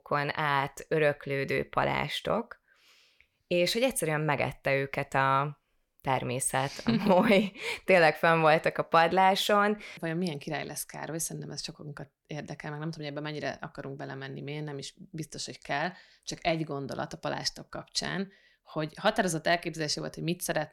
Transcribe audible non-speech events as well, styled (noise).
át öröklődő palástok, és hogy egyszerűen megette őket a természet, a (laughs) (laughs) Tényleg fenn voltak a padláson. Vajon milyen király lesz Károly? Szerintem ez csak érdekel, meg nem tudom, hogy ebben mennyire akarunk belemenni, miért nem is biztos, hogy kell. Csak egy gondolat a palástok kapcsán, hogy határozott elképzelése volt, hogy mit